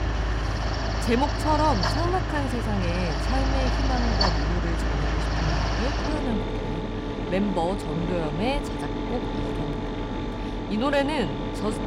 제목처럼 상막한 세상에 삶의 희망과 위로를 전하고 싶은 마음을 표현한 곡이래요 멤버 전도염의 자작곡이기도 합니다 이 노래는